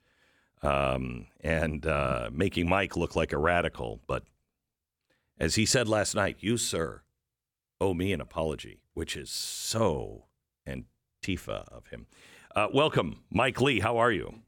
um, and uh, making Mike look like a radical. But as he said last night, you, sir, owe me an apology, which is so Antifa of him. Uh, welcome, Mike Lee. How are you?